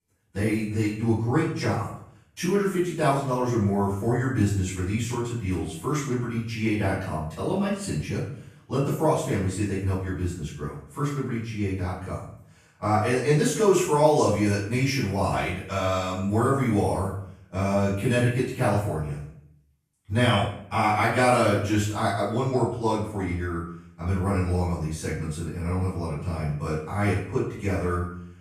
They They do a great job. $250,000 or more for your business for these sorts of deals, firstlibertyga.com. Tell them I sent you. Let the Frost family see if they can help your business grow. Firstlibertyga.com. Uh, and, and this goes for all of you nationwide, um, wherever you are, uh, Connecticut to California. Now, I, I got to just, I, I, one more plug for you here. I've been running long on these segments and, and I don't have a lot of time, but I have put together